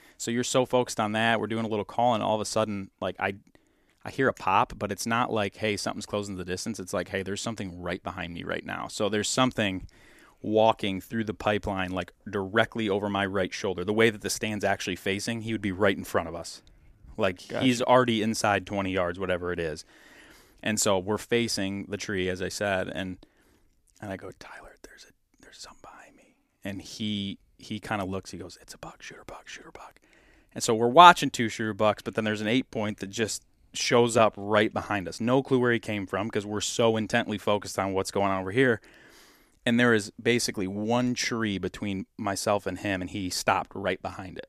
so you're so focused on that. We're doing a little call and all of a sudden, like, I i hear a pop but it's not like hey something's closing the distance it's like hey there's something right behind me right now so there's something walking through the pipeline like directly over my right shoulder the way that the stand's actually facing he would be right in front of us like okay. he's already inside 20 yards whatever it is and so we're facing the tree as i said and and i go tyler there's a there's something behind me and he he kind of looks he goes it's a buck shooter buck shooter buck and so we're watching two shooter bucks but then there's an eight point that just Shows up right behind us, no clue where he came from because we're so intently focused on what's going on over here. And there is basically one tree between myself and him, and he stopped right behind